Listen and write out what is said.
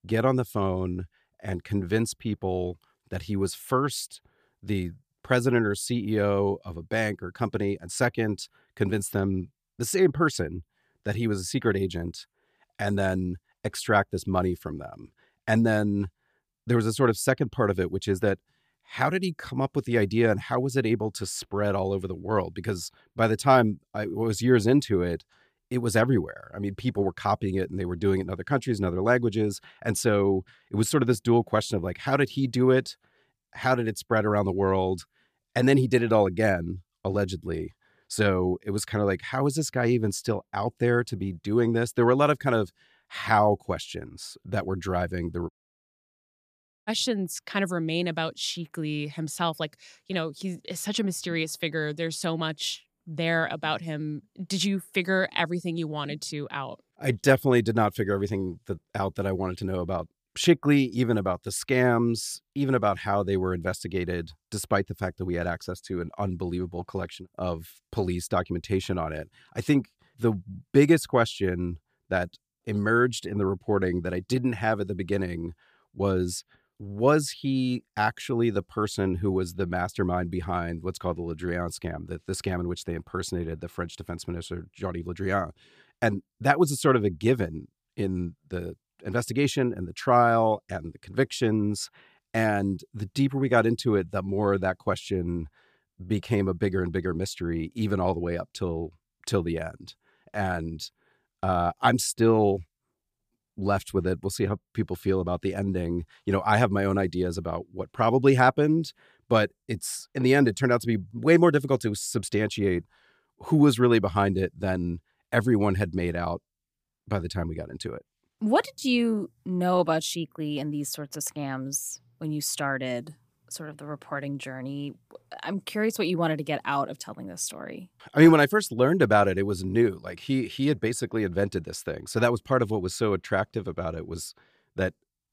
get on the phone and convince people that he was first the president or CEO of a bank or company, and second, convince them, the same person, that he was a secret agent, and then extract this money from them? And then there was a sort of second part of it, which is that how did he come up with the idea and how was it able to spread all over the world? Because by the time I was years into it, it was everywhere. I mean, people were copying it and they were doing it in other countries and other languages. And so it was sort of this dual question of like, how did he do it? How did it spread around the world? And then he did it all again, allegedly. So it was kind of like, how is this guy even still out there to be doing this? There were a lot of kind of how questions that were driving the reporting questions kind of remain about chicly himself like you know he's such a mysterious figure there's so much there about him did you figure everything you wanted to out i definitely did not figure everything that out that i wanted to know about chicly even about the scams even about how they were investigated despite the fact that we had access to an unbelievable collection of police documentation on it i think the biggest question that Emerged in the reporting that I didn't have at the beginning was was he actually the person who was the mastermind behind what's called the Ledrian scam, the, the scam in which they impersonated the French defense minister Jean-Yves Le Drian. and that was a sort of a given in the investigation and the trial and the convictions. And the deeper we got into it, the more that question became a bigger and bigger mystery, even all the way up till till the end. And uh, i'm still left with it we'll see how people feel about the ending you know i have my own ideas about what probably happened but it's in the end it turned out to be way more difficult to substantiate who was really behind it than everyone had made out by the time we got into it what did you know about sheikly and these sorts of scams when you started sort of the reporting journey i'm curious what you wanted to get out of telling this story i mean when i first learned about it it was new like he he had basically invented this thing so that was part of what was so attractive about it was that